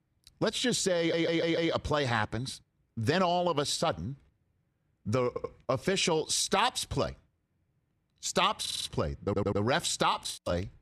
Let's just say a play happens, then all of a sudden, the official stops play. Stops play. The ref stops play.